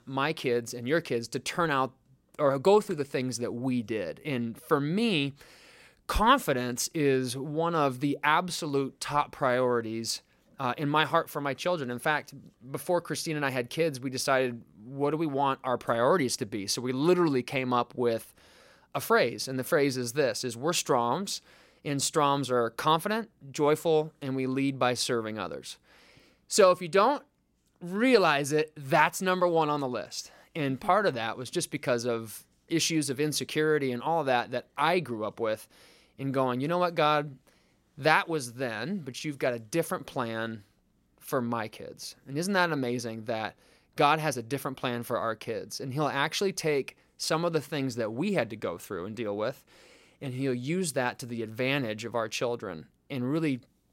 my kids and your kids to turn out or go through the things that we did. And for me, confidence is one of the absolute top priorities uh, in my heart for my children. In fact, before Christine and I had kids, we decided what do we want our priorities to be. So we literally came up with a phrase, and the phrase is this: "Is we're Stroms, and Stroms are confident, joyful, and we lead by serving others." So, if you don't realize it, that's number one on the list. And part of that was just because of issues of insecurity and all of that that I grew up with, and going, you know what, God, that was then, but you've got a different plan for my kids. And isn't that amazing that God has a different plan for our kids? And He'll actually take some of the things that we had to go through and deal with, and He'll use that to the advantage of our children and really